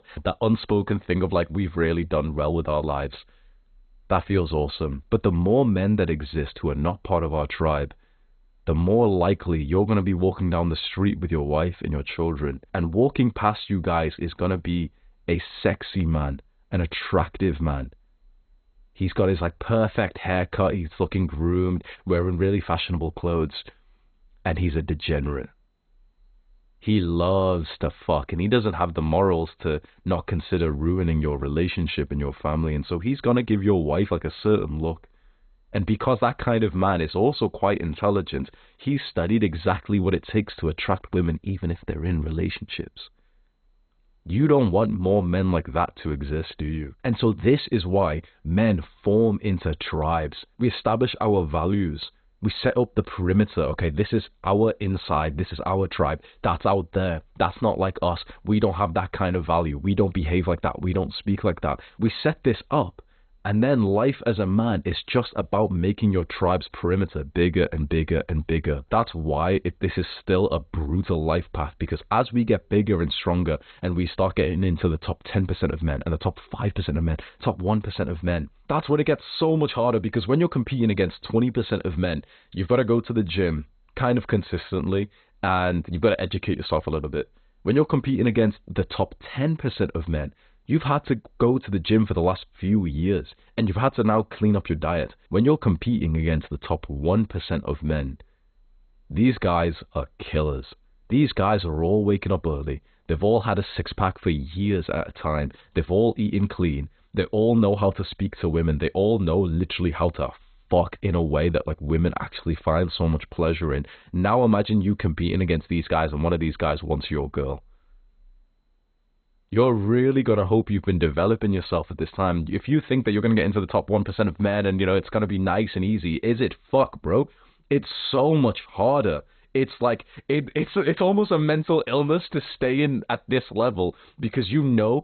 that unspoken thing of like we've really done well with our lives that feels awesome but the more men that exist who are not part of our tribe the more likely you're going to be walking down the street with your wife and your children and walking past you guys is going to be a sexy man an attractive man he's got his like perfect haircut he's looking groomed wearing really fashionable clothes and he's a degenerate. He loves to fuck and he doesn't have the morals to not consider ruining your relationship and your family. And so he's gonna give your wife like a certain look. And because that kind of man is also quite intelligent, he's studied exactly what it takes to attract women, even if they're in relationships. You don't want more men like that to exist, do you? And so this is why men form into tribes. We establish our values. We set up the perimeter. Okay, this is our inside. This is our tribe. That's out there. That's not like us. We don't have that kind of value. We don't behave like that. We don't speak like that. We set this up. And then life as a man is just about making your tribe's perimeter bigger and bigger and bigger. That's why it, this is still a brutal life path because as we get bigger and stronger and we start getting into the top 10% of men and the top 5% of men, top 1% of men, that's when it gets so much harder because when you're competing against 20% of men, you've got to go to the gym kind of consistently and you've got to educate yourself a little bit. When you're competing against the top 10% of men, You've had to go to the gym for the last few years, and you've had to now clean up your diet when you're competing against the top one percent of men. These guys are killers. These guys are all waking up early, they've all had a six pack for years at a time. they've all eaten clean, they all know how to speak to women, they all know literally how to fuck in a way that like women actually find so much pleasure in. Now imagine you competing against these guys and one of these guys wants your girl. You're really gonna hope you've been developing yourself at this time. If you think that you're gonna get into the top one percent of men and you know it's gonna be nice and easy, is it? Fuck, bro! It's so much harder. It's like it. It's it's almost a mental illness to stay in at this level because you know